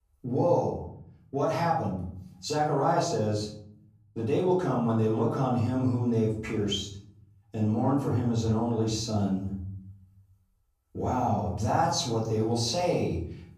Whoa! What happened? Zechariah says, "The day will come when they look on him whom they've pierced, and mourn for him as an only son." Wow, that's what they will say.